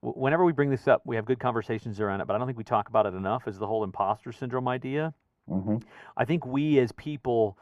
whenever we bring this up, we have good conversations around it, but I don't think we talk about it enough, is the whole imposter syndrome idea. Mm-hmm. I think we as people